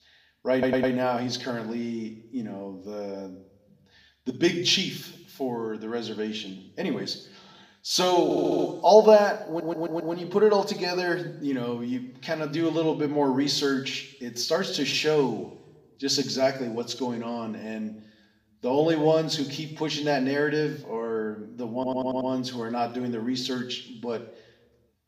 right now he's currently you know the the big chief for the reservation anyways so all that when you put it all together you know you kind of do a little bit more research it starts to show just exactly what's going on and the only ones who keep pushing that narrative are the ones who are not doing the research but